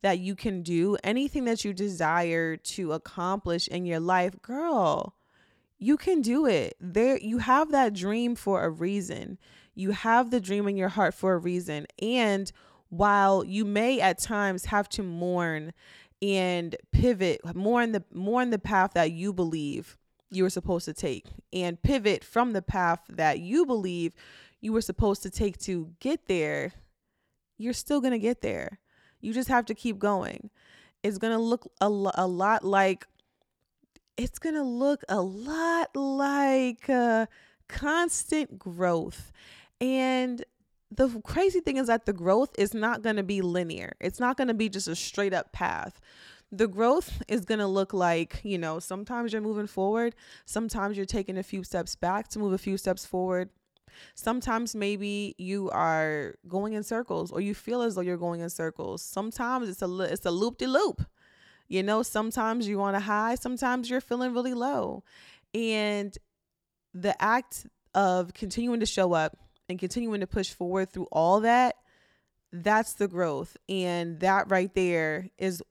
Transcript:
that you can do anything that you desire to accomplish in your life, girl. You can do it. There you have that dream for a reason. You have the dream in your heart for a reason. And while you may at times have to mourn and pivot, mourn the mourn the path that you believe you were supposed to take and pivot from the path that you believe you were supposed to take to get there. You're still going to get there you just have to keep going it's going to look a lot like it's going to look a lot like a constant growth and the crazy thing is that the growth is not going to be linear it's not going to be just a straight up path the growth is going to look like you know sometimes you're moving forward sometimes you're taking a few steps back to move a few steps forward sometimes maybe you are going in circles or you feel as though you're going in circles sometimes it's a it's a loop de loop you know sometimes you want a high sometimes you're feeling really low and the act of continuing to show up and continuing to push forward through all that that's the growth and that right there is